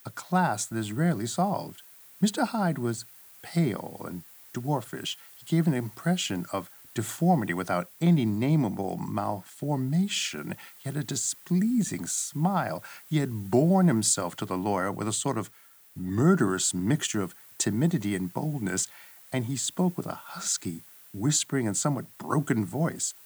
a class that is rarely solved. Mr. Hyde was pale and dwarfish, he gave an impression of Deformity without any nameable malformation. He had a displeasing smile. He had borne himself to the lawyer with a sort of murderous mixture of timidity and boldness, and he spoke with a husky, whispering, and somewhat broken voice.